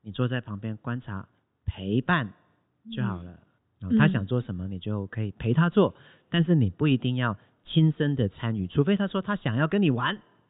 你坐在旁边观察、陪伴就好了。嗯哦、他想做什么，你就可以陪他做、嗯。但是你不一定要亲身的参与，除非他说他想要跟你玩。嗯